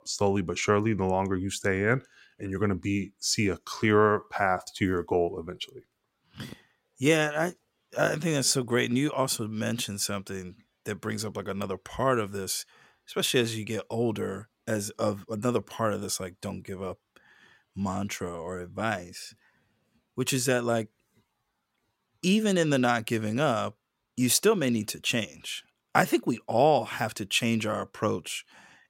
slowly but surely. The longer you stay in, and you're going to be see a clearer path to your goal eventually. Yeah, I I think that's so great. And you also mentioned something that brings up like another part of this, especially as you get older. As of another part of this, like don't give up mantra or advice, which is that like even in the not giving up, you still may need to change. I think we all have to change our approach